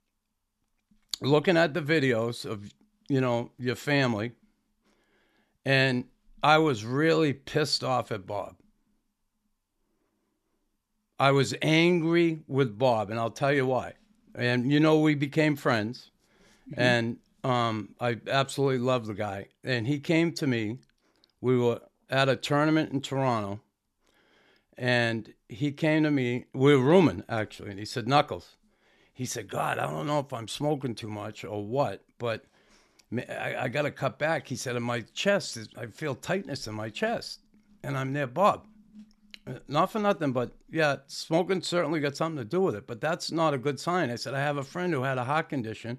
looking at the videos of you know your family. And I was really pissed off at Bob. I was angry with Bob, and I'll tell you why. And you know, we became friends, mm-hmm. and um, I absolutely love the guy. And he came to me, we were at a tournament in Toronto, and he came to me, we were rooming actually, and he said, Knuckles, he said, God, I don't know if I'm smoking too much or what, but. I, I got to cut back," he said. "In my chest, is, I feel tightness in my chest, and I'm there, Bob. Not for nothing, but yeah, smoking certainly got something to do with it. But that's not a good sign." I said. "I have a friend who had a heart condition,